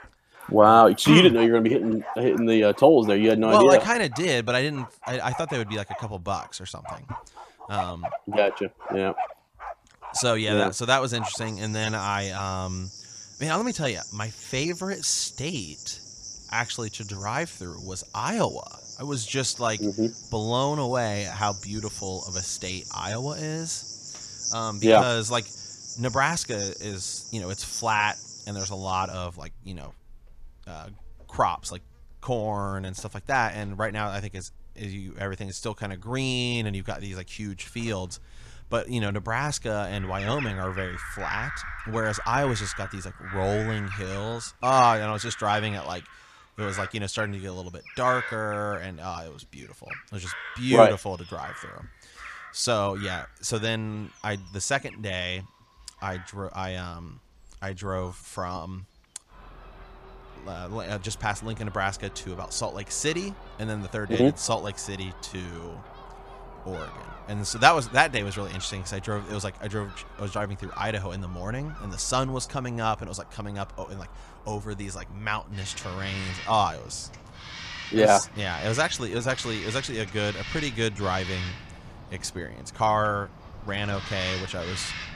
wow! So you didn't know you were going to be hitting hitting the uh, tolls there. You had no well, idea. Well, I kind of did, but I didn't. I, I thought they would be like a couple bucks or something. Um Gotcha. Yeah. So, yeah, yeah. That, so that was interesting. And then I, um, I mean, let me tell you, my favorite state actually to drive through was Iowa. I was just like mm-hmm. blown away at how beautiful of a state Iowa is. Um, because, yeah. like, Nebraska is, you know, it's flat and there's a lot of, like, you know, uh, crops, like corn and stuff like that. And right now, I think it's, it's you, everything is still kind of green and you've got these, like, huge fields but you know nebraska and wyoming are very flat whereas i always just got these like rolling hills oh, and i was just driving at like it was like you know starting to get a little bit darker and oh, it was beautiful it was just beautiful right. to drive through so yeah so then i the second day i drove i um i drove from uh, just past lincoln nebraska to about salt lake city and then the third day mm-hmm. in salt lake city to oregon and so that was that day was really interesting because i drove it was like i drove i was driving through idaho in the morning and the sun was coming up and it was like coming up and like over these like mountainous terrains oh it was yeah it was, yeah it was actually it was actually it was actually a good a pretty good driving experience car ran okay which i was